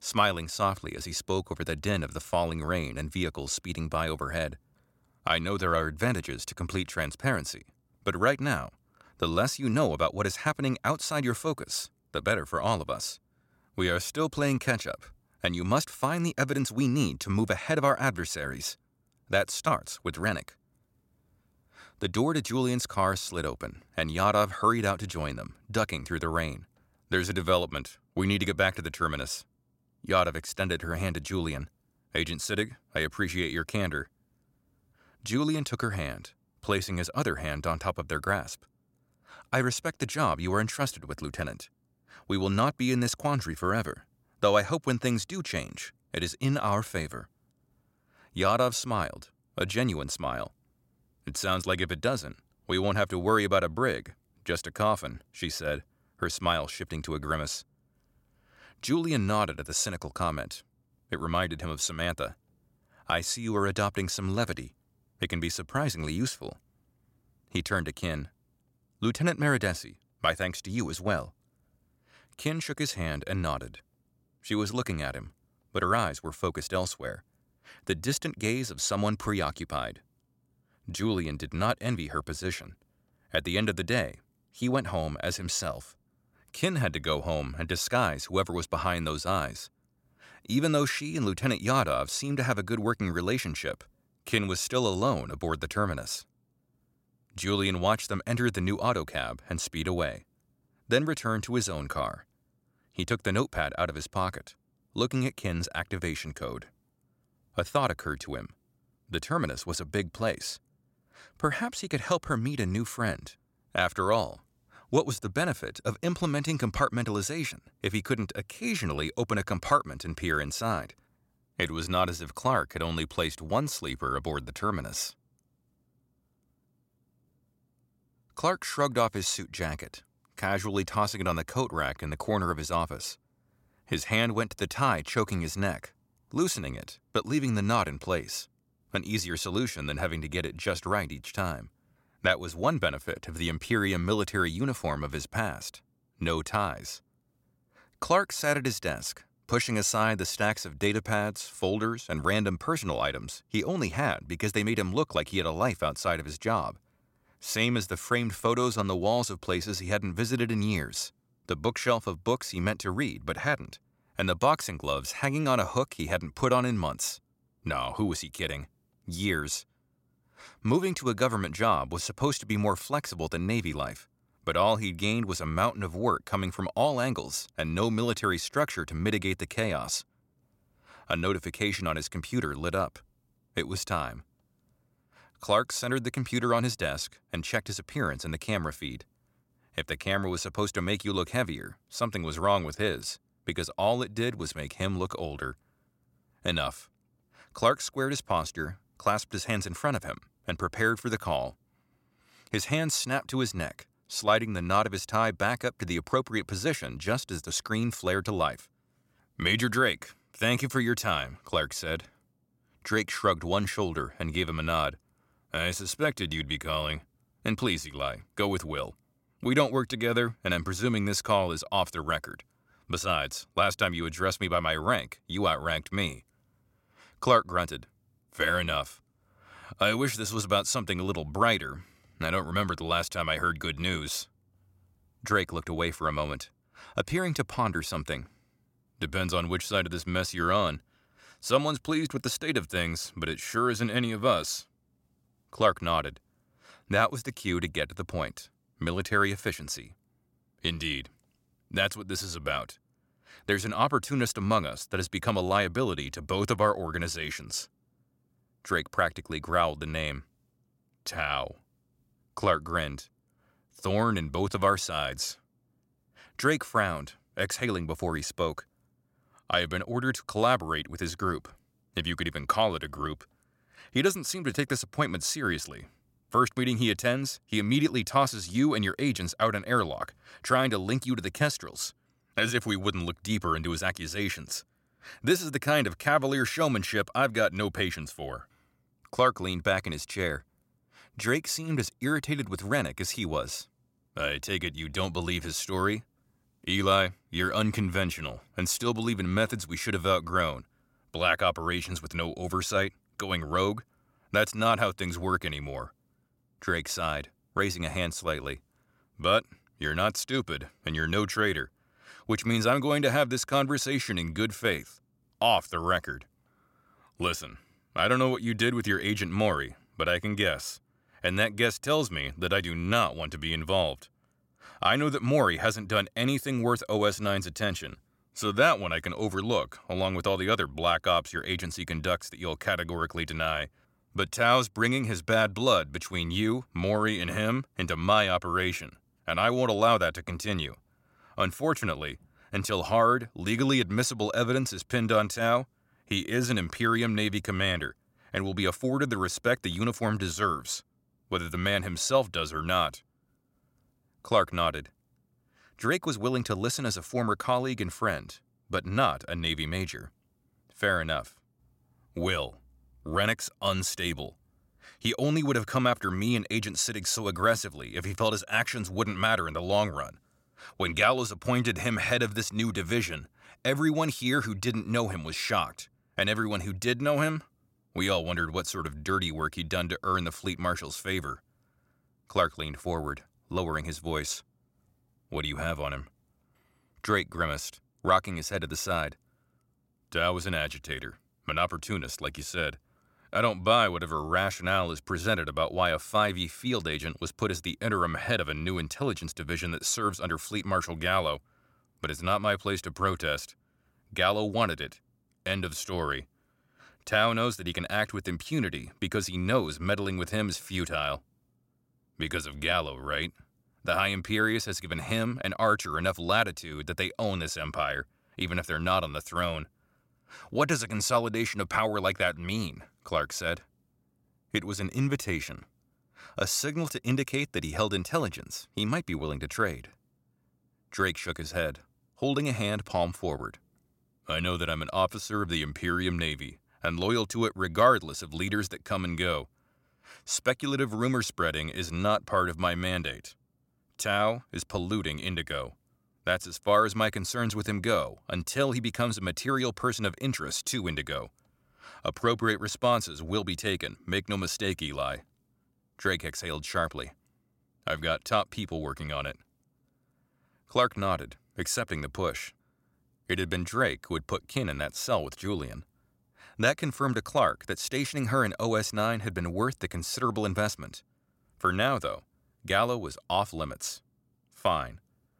smiling softly as he spoke over the din of the falling rain and vehicles speeding by overhead. I know there are advantages to complete transparency, but right now, the less you know about what is happening outside your focus, the better for all of us. We are still playing catch up. And you must find the evidence we need to move ahead of our adversaries. That starts with Rennick. The door to Julian's car slid open, and Yadov hurried out to join them, ducking through the rain. There's a development. We need to get back to the terminus. Yadov extended her hand to Julian. Agent Siddig, I appreciate your candor. Julian took her hand, placing his other hand on top of their grasp. I respect the job you are entrusted with, Lieutenant. We will not be in this quandary forever. Though I hope when things do change, it is in our favor. Yadav smiled, a genuine smile. It sounds like if it doesn't, we won't have to worry about a brig, just a coffin, she said, her smile shifting to a grimace. Julian nodded at the cynical comment. It reminded him of Samantha. I see you are adopting some levity. It can be surprisingly useful. He turned to Kin. Lieutenant Meredesi, my thanks to you as well. Kin shook his hand and nodded. She was looking at him, but her eyes were focused elsewhere, the distant gaze of someone preoccupied. Julian did not envy her position. At the end of the day, he went home as himself. Kin had to go home and disguise whoever was behind those eyes. Even though she and Lieutenant Yadov seemed to have a good working relationship, Kin was still alone aboard the terminus. Julian watched them enter the new auto cab and speed away, then return to his own car. He took the notepad out of his pocket, looking at Kin's activation code. A thought occurred to him. The terminus was a big place. Perhaps he could help her meet a new friend. After all, what was the benefit of implementing compartmentalization if he couldn't occasionally open a compartment and peer inside? It was not as if Clark had only placed one sleeper aboard the terminus. Clark shrugged off his suit jacket. Casually tossing it on the coat rack in the corner of his office. His hand went to the tie choking his neck, loosening it but leaving the knot in place, an easier solution than having to get it just right each time. That was one benefit of the Imperium military uniform of his past no ties. Clark sat at his desk, pushing aside the stacks of data pads, folders, and random personal items he only had because they made him look like he had a life outside of his job. Same as the framed photos on the walls of places he hadn't visited in years, the bookshelf of books he meant to read but hadn't, and the boxing gloves hanging on a hook he hadn't put on in months. No, who was he kidding? Years. Moving to a government job was supposed to be more flexible than Navy life, but all he'd gained was a mountain of work coming from all angles and no military structure to mitigate the chaos. A notification on his computer lit up. It was time. Clark centered the computer on his desk and checked his appearance in the camera feed. If the camera was supposed to make you look heavier, something was wrong with his, because all it did was make him look older. Enough. Clark squared his posture, clasped his hands in front of him, and prepared for the call. His hands snapped to his neck, sliding the knot of his tie back up to the appropriate position just as the screen flared to life. Major Drake, thank you for your time, Clark said. Drake shrugged one shoulder and gave him a nod. I suspected you'd be calling. And please, Eli, go with Will. We don't work together, and I'm presuming this call is off the record. Besides, last time you addressed me by my rank, you outranked me. Clark grunted. Fair enough. I wish this was about something a little brighter. I don't remember the last time I heard good news. Drake looked away for a moment, appearing to ponder something. Depends on which side of this mess you're on. Someone's pleased with the state of things, but it sure isn't any of us. Clark nodded. That was the cue to get to the point military efficiency. Indeed. That's what this is about. There's an opportunist among us that has become a liability to both of our organizations. Drake practically growled the name. Tau. Clark grinned. Thorn in both of our sides. Drake frowned, exhaling before he spoke. I have been ordered to collaborate with his group, if you could even call it a group. He doesn't seem to take this appointment seriously. First meeting he attends, he immediately tosses you and your agents out an airlock, trying to link you to the Kestrels, as if we wouldn't look deeper into his accusations. This is the kind of cavalier showmanship I've got no patience for. Clark leaned back in his chair. Drake seemed as irritated with Rennick as he was. I take it you don't believe his story? Eli, you're unconventional and still believe in methods we should have outgrown black operations with no oversight. Going rogue? That's not how things work anymore. Drake sighed, raising a hand slightly. But you're not stupid, and you're no traitor, which means I'm going to have this conversation in good faith, off the record. Listen, I don't know what you did with your agent Mori, but I can guess, and that guess tells me that I do not want to be involved. I know that Mori hasn't done anything worth OS 9's attention. So that one I can overlook along with all the other black ops your agency conducts that you'll categorically deny. But Tao's bringing his bad blood between you, Mori and him into my operation, and I won't allow that to continue. Unfortunately, until hard, legally admissible evidence is pinned on Tao, he is an Imperium Navy commander and will be afforded the respect the uniform deserves, whether the man himself does or not. Clark nodded. Drake was willing to listen as a former colleague and friend, but not a Navy major. Fair enough. Will, Rennick's unstable. He only would have come after me and Agent Sittig so aggressively if he felt his actions wouldn't matter in the long run. When Gallows appointed him head of this new division, everyone here who didn't know him was shocked. And everyone who did know him? We all wondered what sort of dirty work he'd done to earn the Fleet Marshal's favor. Clark leaned forward, lowering his voice. What do you have on him? Drake grimaced, rocking his head to the side. Tao is an agitator, I'm an opportunist, like you said. I don't buy whatever rationale is presented about why a 5E field agent was put as the interim head of a new intelligence division that serves under Fleet Marshal Gallo, but it's not my place to protest. Gallo wanted it. End of story. Tao knows that he can act with impunity because he knows meddling with him is futile. Because of Gallo, right? The High Imperius has given him and Archer enough latitude that they own this empire, even if they're not on the throne. What does a consolidation of power like that mean? Clark said. It was an invitation, a signal to indicate that he held intelligence he might be willing to trade. Drake shook his head, holding a hand palm forward. I know that I'm an officer of the Imperium Navy and loyal to it regardless of leaders that come and go. Speculative rumor spreading is not part of my mandate. Tau is polluting Indigo. That's as far as my concerns with him go until he becomes a material person of interest to Indigo. Appropriate responses will be taken, make no mistake, Eli. Drake exhaled sharply. I've got top people working on it. Clark nodded, accepting the push. It had been Drake who had put Kin in that cell with Julian. That confirmed to Clark that stationing her in OS 9 had been worth the considerable investment. For now, though, Gallow was off limits, fine,